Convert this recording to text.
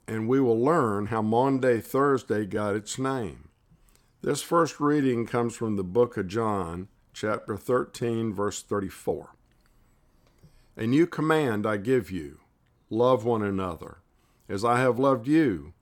and we will learn how monday thursday got its name this first reading comes from the book of john chapter 13 verse 34 a new command i give you Love one another. As I have loved you,